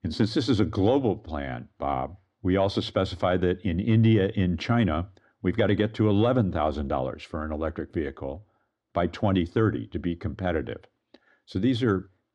And since this is a global plan, Bob, we also specify that in India, in China, We've got to get to $11,000 for an electric vehicle by 2030 to be competitive. So these are